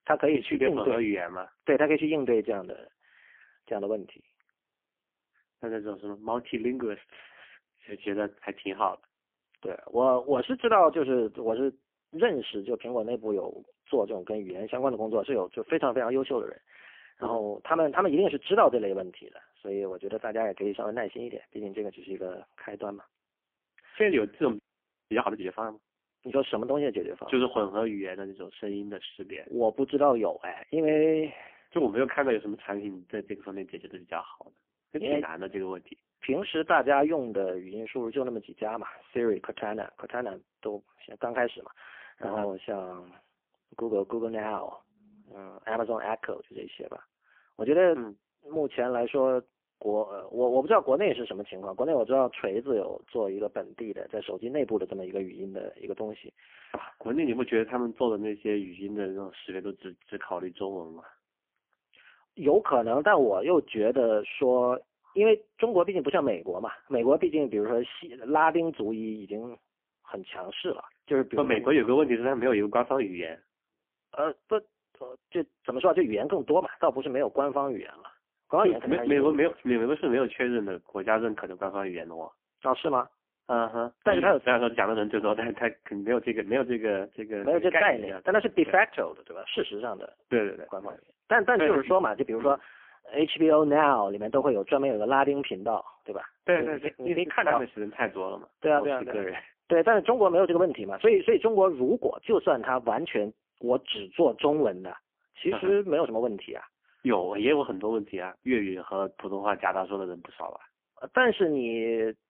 它可以去应对语言嘛对，它可以去应对这样的这样的问题。那那种什么 multilingualists 就觉得还挺好了。对我我是知道，就是我是认识，就苹果内部有做这种跟语言相关的工作是有就非常非常优秀的人。然后他们他们一定是知道这类问题的，所以我觉得大家也可以稍微耐心一点，毕竟这个只是一个开端嘛。现在有这种比较好的解决方案吗？你说什么东西的解决方案？就是混合语言的那种声音的识别。我不知道有哎，因为就我没有看到有什么产品在这个方面解决的比较好的，就挺难的这个问题。平时大家用的语音输入就那么几家嘛，Siri、Cortana、Cortana 都先刚开始嘛，然后像 Google 后 Google Now，嗯，Amazon Echo 就这些吧。我觉得目前来说，嗯、国我我不知道国内是什么情况。国内我知道锤子有做一个本地的，在手机内部的这么一个语音的一个东西。哇、啊，国内你不觉得他们做的那些语音的那种识别都只只考虑中文吗？有可能，但我又觉得说，因为中国毕竟不像美国嘛。美国毕竟，比如说西拉丁族裔已经很强势了，就是比如说美国有个问题是他没有一个官方语言。呃，不。呃，就怎么说啊？就语言更多嘛，倒不是没有官方语言了。官方语言肯定美国没有，美国是没有确认的国家认可的官方语言的哦。哦，是吗？啊哈，但是他有，虽然说讲的人最多，但是他肯定没有这个，没有这个这个，没有这个概念。概念但它是 defacto 的对对，对吧？事实上的，对对对，官方语言。但但就是说嘛，就比如说、嗯、HBO Now 里面都会有专门有一个拉丁频道，对吧？对,对,你,可以对,对你可以看到。的时间太多了嘛？对啊，我是个人。对,啊、对, 对，但是中国没有这个问题嘛？所以，所以中国如果就算它完全。我只做中文的，其实没有什么问题啊。有也有很多问题啊，粤语和普通话夹杂说的人不少吧。但是你